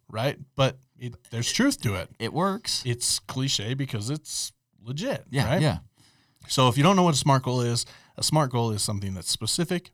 right? But it, there's truth to it. It works. It's cliché because it's legit, yeah, right? Yeah. So if you don't know what a smart goal is, a smart goal is something that's specific,